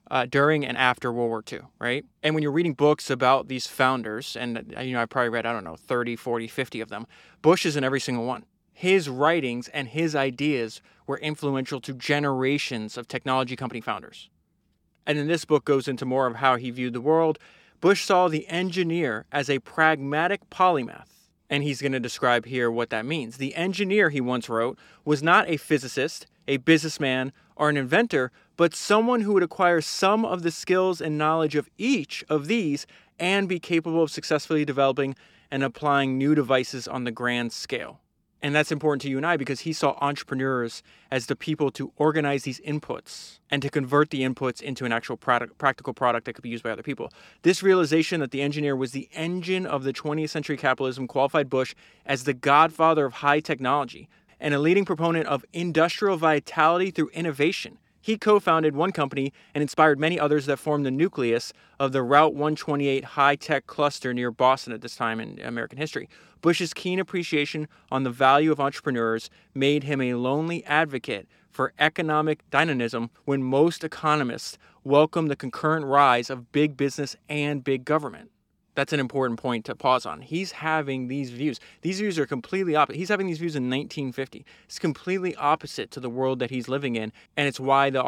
uh, during and after World War II, right? And when you're reading books about these founders and you know I probably read I don't know 30, 40, 50 of them, bush is in every single one. His writings and his ideas were influential to generations of technology company founders. And in this book goes into more of how he viewed the world. Bush saw the engineer as a pragmatic polymath, and he's going to describe here what that means. The engineer he once wrote was not a physicist, a businessman, or an inventor, but someone who would acquire some of the skills and knowledge of each of these and be capable of successfully developing and applying new devices on the grand scale. And that's important to you and I because he saw entrepreneurs as the people to organize these inputs and to convert the inputs into an actual product, practical product that could be used by other people. This realization that the engineer was the engine of the 20th century capitalism qualified Bush as the godfather of high technology and a leading proponent of industrial vitality through innovation. He co-founded one company and inspired many others that formed the nucleus of the Route 128 high-tech cluster near Boston at this time in American history. Bush's keen appreciation on the value of entrepreneurs made him a lonely advocate for economic dynamism when most economists welcomed the concurrent rise of big business and big government. That's an important point to pause on. He's having these views. These views are completely opposite. He's having these views in 1950. It's completely opposite to the world that he's living in, and it's why the